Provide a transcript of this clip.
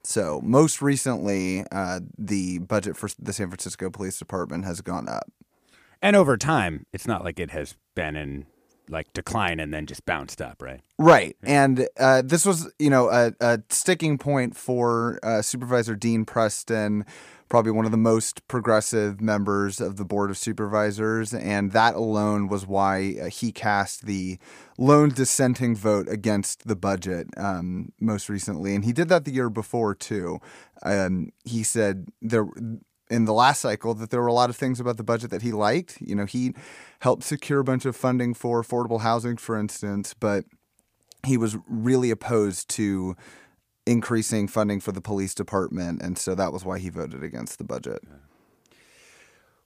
So most recently, uh, the budget for the San Francisco Police Department has gone up. And over time, it's not like it has been in like decline and then just bounced up right right and uh, this was you know a, a sticking point for uh, supervisor dean preston probably one of the most progressive members of the board of supervisors and that alone was why uh, he cast the lone dissenting vote against the budget um, most recently and he did that the year before too and um, he said there in the last cycle, that there were a lot of things about the budget that he liked. You know, he helped secure a bunch of funding for affordable housing, for instance, but he was really opposed to increasing funding for the police department. And so that was why he voted against the budget.